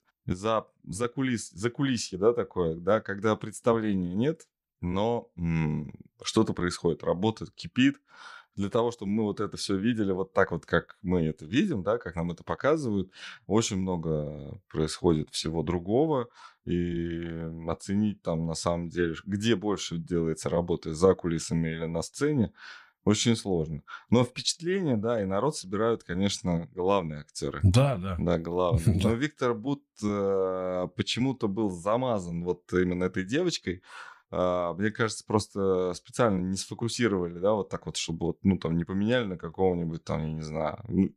за, за, кулис, за кулисье, да, такое, да, когда представления нет, но м-м, что-то происходит, работает, кипит. Для того, чтобы мы вот это все видели вот так вот, как мы это видим, да, как нам это показывают, очень много происходит всего другого. И оценить там на самом деле, где больше делается работы за кулисами или на сцене, очень сложно. Но впечатление, да, и народ собирают, конечно, главные актеры. Да, да. Да, главные. Но Виктор Бут э, почему-то был замазан вот именно этой девочкой. А, мне кажется, просто специально не сфокусировали, да, вот так вот, чтобы, вот, ну, там не поменяли на какого-нибудь, там, я не знаю. Ну,